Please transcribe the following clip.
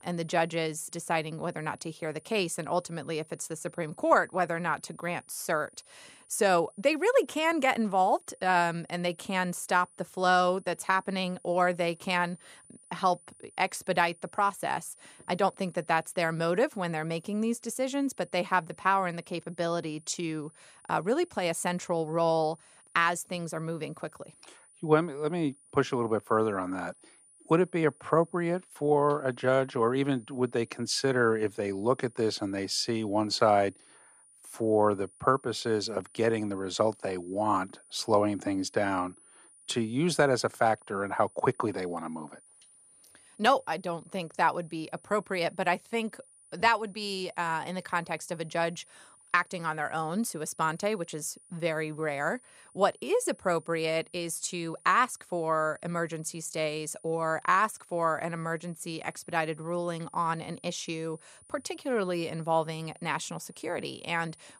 and the judges deciding whether or not to hear the case, and ultimately, if it's the Supreme Court, whether or not to grant cert. So they really can get involved um, and they can stop the flow that's happening or they can help expedite the process. I don't think that that's their motive when they're making these decisions, but they have the power and the capability to uh, really play a central role as things are moving quickly. Well, let me push a little bit further on that would it be appropriate for a judge or even would they consider if they look at this and they see one side for the purposes of getting the result they want slowing things down to use that as a factor in how quickly they want to move it no i don't think that would be appropriate but i think that would be uh, in the context of a judge Acting on their own, su esponte, which is very rare. What is appropriate is to ask for emergency stays or ask for an emergency expedited ruling on an issue, particularly involving national security. And